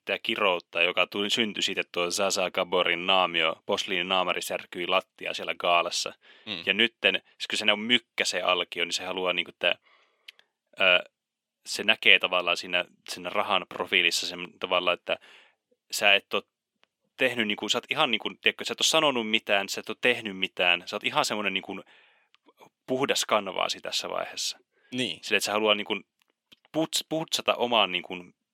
tätä kiroutta, joka tuli, syntyi siitä, että Zaza Gaborin naamio, posliinin naamari särkyi lattia siellä kaalassa. Mm. Ja nyt, kun se on mykkä se alkio, niin se haluaa, niinku se näkee tavallaan siinä, siinä, rahan profiilissa sen tavalla, että sä et ole tehnyt, niin kuin, sä oot ihan niin kuin, tiedätkö, sä et ole sanonut mitään, sä et ole tehnyt mitään, sä oot ihan semmoinen niin kuin, puhdas kanavaasi tässä vaiheessa. Niin. Sillä, että se haluaa niin putsata oman niin kuin,